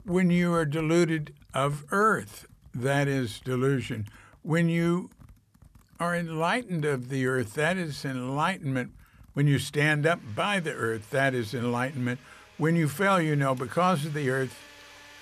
when you are deluded of earth that is delusion when you are enlightened of the earth, that is enlightenment. When you stand up by the earth, that is enlightenment. When you fail, you know, because of the earth,